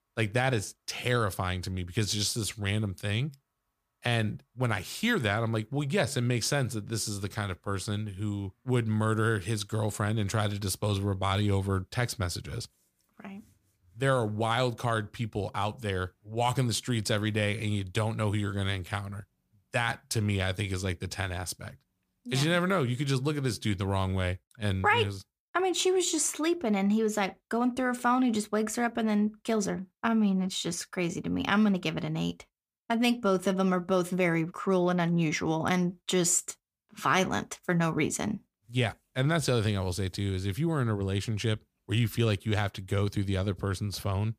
Like that is terrifying to me because it's just this random thing and when i hear that i'm like well yes it makes sense that this is the kind of person who would murder his girlfriend and try to dispose of her body over text messages right there are wild card people out there walking the streets every day and you don't know who you're going to encounter that to me i think is like the ten aspect cuz yeah. you never know you could just look at this dude the wrong way and right was- i mean she was just sleeping and he was like going through her phone he just wakes her up and then kills her i mean it's just crazy to me i'm going to give it an 8 I think both of them are both very cruel and unusual and just violent for no reason. Yeah, and that's the other thing I will say too is if you are in a relationship where you feel like you have to go through the other person's phone